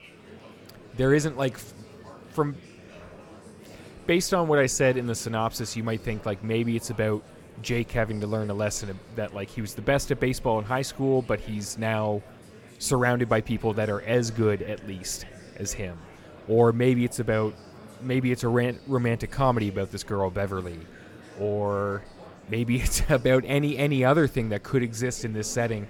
Um, there isn't like from based on what i said in the synopsis you might think like maybe it's about jake having to learn a lesson that like he was the best at baseball in high school but he's now surrounded by people that are as good at least as him or maybe it's about maybe it's a romantic comedy about this girl beverly or maybe it's about any any other thing that could exist in this setting